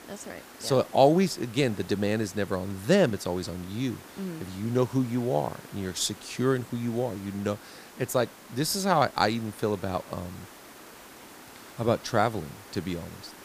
right so yeah. always again the demand is never on them it's always on you mm. if you know who you are and you're secure in who you are you know it's like this is how i, I even feel about um about traveling to be honest